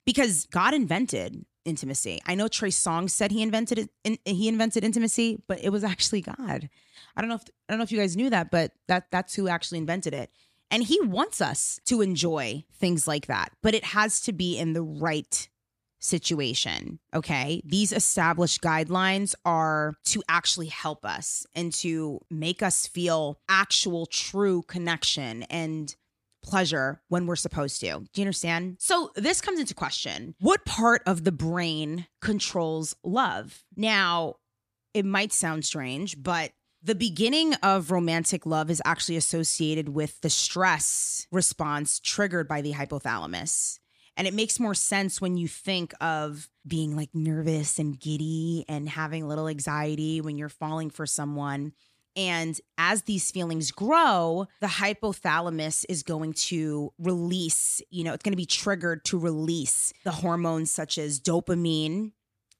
because god invented intimacy. I know Trey Songz said he invented it and in, he invented intimacy, but it was actually God. I don't know if I don't know if you guys knew that, but that that's who actually invented it. And he wants us to enjoy things like that, but it has to be in the right situation, okay? These established guidelines are to actually help us and to make us feel actual true connection and Pleasure when we're supposed to. Do you understand? So, this comes into question What part of the brain controls love? Now, it might sound strange, but the beginning of romantic love is actually associated with the stress response triggered by the hypothalamus. And it makes more sense when you think of being like nervous and giddy and having a little anxiety when you're falling for someone and as these feelings grow the hypothalamus is going to release you know it's going to be triggered to release the hormones such as dopamine